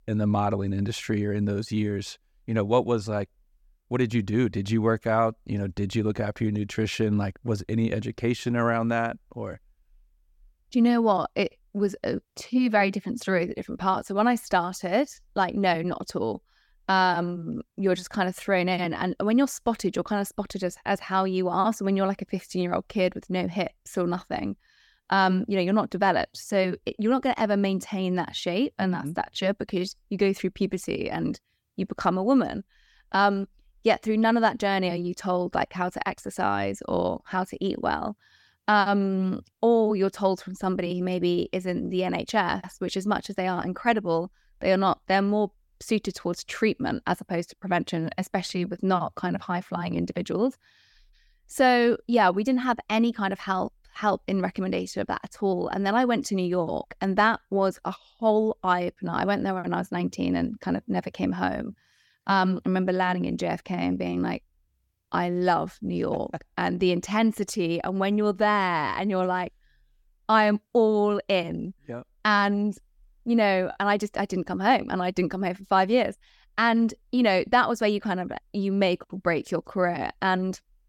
in the modeling industry or in those years. You know, what was like, what did you do? Did you work out? You know, did you look after your nutrition? Like, was any education around that or? Do you know what? It was two very different stories at different parts. So when I started, like, no, not at all. You're just kind of thrown in. And when you're spotted, you're kind of spotted as as how you are. So when you're like a 15 year old kid with no hips or nothing, um, you know, you're not developed. So you're not going to ever maintain that shape and that stature Mm -hmm. because you go through puberty and you become a woman. Um, Yet through none of that journey are you told like how to exercise or how to eat well. Um, Or you're told from somebody who maybe isn't the NHS, which as much as they are incredible, they are not, they're more. Suited towards treatment as opposed to prevention, especially with not kind of high flying individuals. So yeah, we didn't have any kind of help help in recommendation of that at all. And then I went to New York, and that was a whole eye opener. I went there when I was nineteen and kind of never came home. Um, I remember landing in JFK and being like, "I love New York and the intensity." And when you're there, and you're like, "I am all in." Yeah. And. You know, and I just I didn't come home and I didn't come home for five years. And, you know, that was where you kind of you make or break your career. And